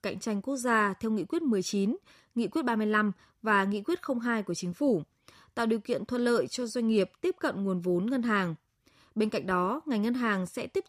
cạnh tranh quốc gia theo nghị quyết 19, nghị quyết 35 và nghị quyết 02 của chính phủ. Tạo điều kiện thuận lợi cho doanh nghiệp tiếp cận nguồn vốn ngân hàng. Bên cạnh đó, ngành ngân hàng sẽ tiếp